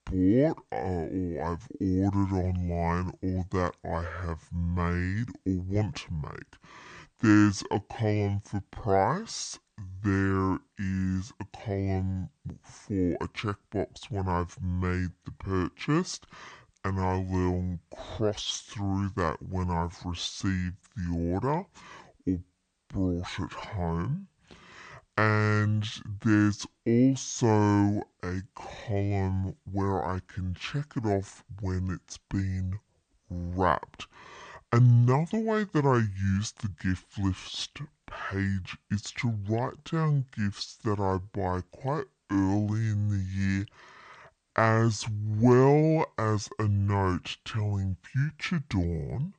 bought or, or I've ordered online or that I have made or want to make. There's a column for price. There is a column for a checkbox when I've made the purchase, and I'll cross through that when I've received the order or brought it home. And there's also a column where I can check it off when it's been wrapped another way that i use the gift list page is to write down gifts that i buy quite early in the year as well as a note telling future dawn